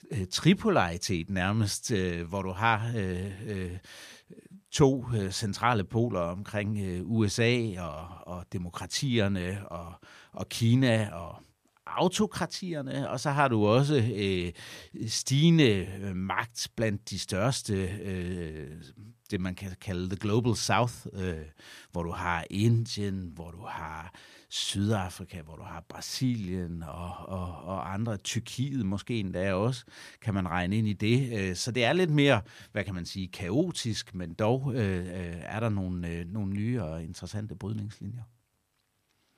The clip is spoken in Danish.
tripolaritet nærmest, øh, hvor du har... Øh, øh, To uh, centrale poler omkring uh, USA og, og demokratierne og, og Kina og autokratierne, og så har du også uh, stigende uh, magt blandt de største. Uh, det man kan kalde the global south, uh, hvor du har Indien, hvor du har Sydafrika, hvor du har Brasilien og, og, og andre. Tyrkiet måske endda også, kan man regne ind i det. Uh, så det er lidt mere, hvad kan man sige, kaotisk, men dog uh, uh, er der nogle, uh, nogle nye og interessante brydningslinjer.